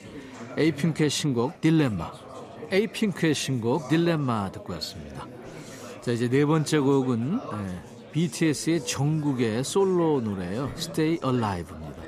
신곡 딜레마 에이핑크의 신곡, 딜레마 듣고 왔습니다. 자, 이제 네 번째 곡은 BTS의 정국의 솔로 노래예요 Stay Alive 입니다.